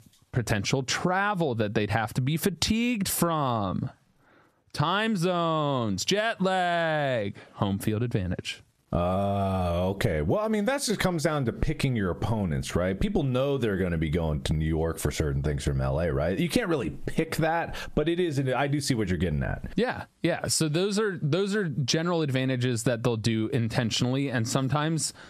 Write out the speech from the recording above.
potential travel that they'd have to be fatigued from time zones jet lag home field advantage oh uh, okay well i mean that just comes down to picking your opponents right people know they're going to be going to new york for certain things from la right you can't really pick that but it is and i do see what you're getting at yeah yeah so those are those are general advantages that they'll do intentionally and sometimes